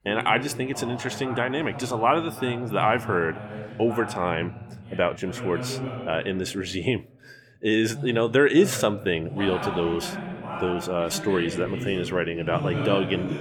And I just think it's an interesting dynamic. Just a lot of the things that I've heard over time about Jim Schwartz. Uh, in this regime is, you know, there is something real to those those uh, stories that McLean is writing about, like Doug and,